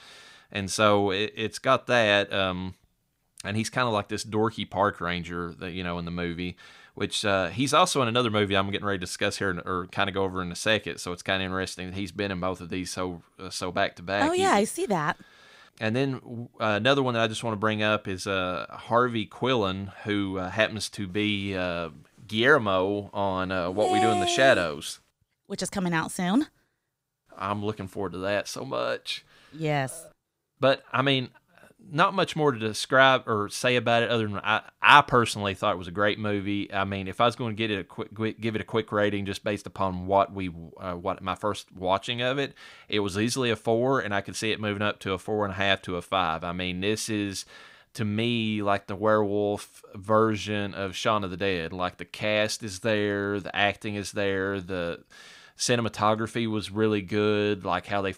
And so it's got that, um, and he's kind of like this dorky park ranger that you know in the movie, which uh, he's also in another movie I'm getting ready to discuss here or kind of go over in a second. So it's kind of interesting that he's been in both of these so uh, so back to back. Oh yeah, I see that. And then uh, another one that I just want to bring up is uh, Harvey Quillen, who uh, happens to be uh, Guillermo on uh, what we do in the shadows, which is coming out soon. I'm looking forward to that so much. Yes. Uh, but I mean, not much more to describe or say about it other than I, I personally thought it was a great movie. I mean, if I was going to get it a quick give it a quick rating just based upon what we uh, what my first watching of it, it was easily a four, and I could see it moving up to a four and a half to a five. I mean, this is to me like the werewolf version of Shaun of the Dead. Like the cast is there, the acting is there, the cinematography was really good, like how they